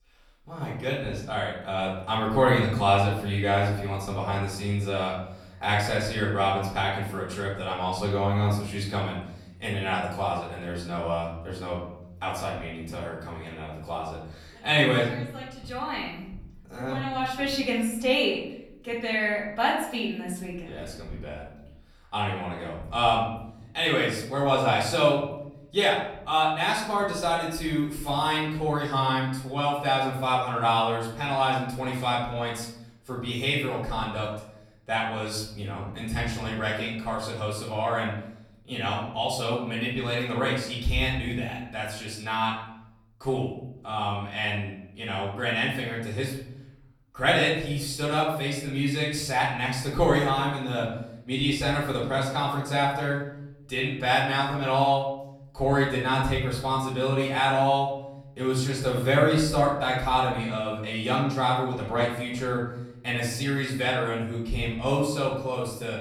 My goodness! All right, uh, I'm recording in the closet for you guys. If you want some behind-the-scenes uh, access here, and Robin's packing for a trip that I'm also going on, so she's coming in and out of the closet, and there's no uh, there's no outside meaning to her coming in and out of the closet. What anyways, listeners like to join. We're going to watch Michigan State get their butts beaten this weekend. Yeah, it's gonna be bad. I don't even want to go. Um, anyways, where was I? So, yeah. Uh, NASCAR decided to fine Corey Heim $12,500, penalize him 25 points for behavioral conduct that was, you know, intentionally wrecking Carson Hosevar and, you know, also manipulating the race. You can't do that. That's just not cool. Um, and you know, Grant Enfinger, to his credit, he stood up, faced the music, sat next to Corey Heim in the media center for the press conference after, didn't badmouth him at all. Corey did not take responsibility at all. It was just a very stark dichotomy of a young driver with a bright future and a series veteran who came oh so close to